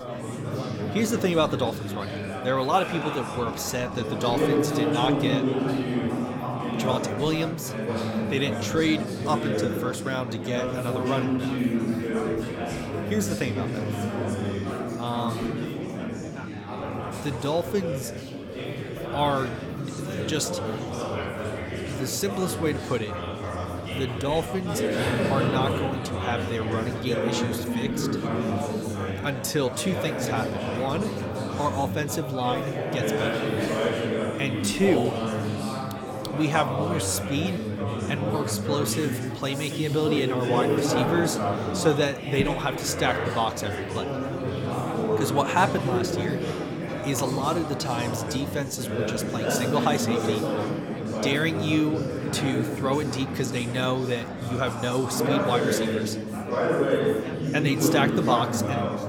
Here's the thing about the Dolphins run game. There were a lot of people that were upset that the Dolphins did not get Javante Williams. They didn't trade up into the first round to get another running back. Here's the thing about that. Um the Dolphins are just the simplest way to put it the Dolphins are not going to have their running game issues fixed until two things happen. One, our offensive line gets better. And two, we have more speed and more explosive playmaking ability in our wide receivers so that they don't have to stack the box every play. Because what happened last year. Is a lot of the times defenses were just playing single high safety, daring you to throw it deep because they know that you have no speed wide receivers, and they'd stack the box, and